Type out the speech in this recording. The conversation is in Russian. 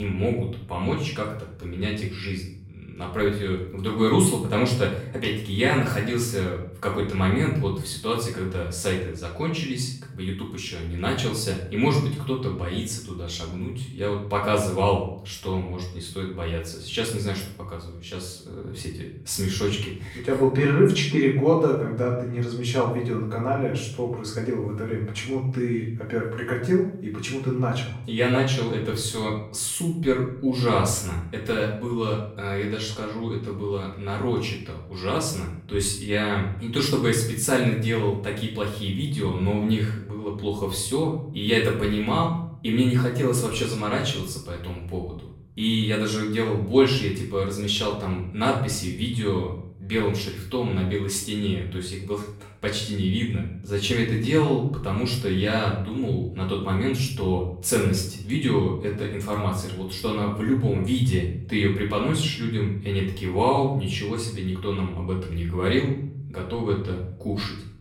могут помочь как-то поменять их жизнь, направить ее в другое русло, потому что, опять-таки, я находился в какой-то момент вот в ситуации, когда сайты закончились, как бы YouTube еще не начался, и, может быть, кто-то боится туда шагнуть. Я вот показывал что может не стоит бояться. Сейчас не знаю, что показываю. Сейчас э, все эти смешочки. У тебя был перерыв 4 года, когда ты не размещал видео на канале, что происходило в это время. Почему ты, во-первых, прекратил и почему ты начал? Я начал это все супер ужасно. Это было, э, я даже скажу, это было нарочито ужасно. То есть, я не то чтобы я специально делал такие плохие видео, но в них было плохо все. И я это понимал. И мне не хотелось вообще заморачиваться по этому поводу. И я даже делал больше, я типа размещал там надписи, видео белым шрифтом на белой стене, то есть их было почти не видно. Зачем я это делал? Потому что я думал на тот момент, что ценность видео — это информация, вот что она в любом виде, ты ее преподносишь людям, и они такие «Вау, ничего себе, никто нам об этом не говорил, готовы это кушать».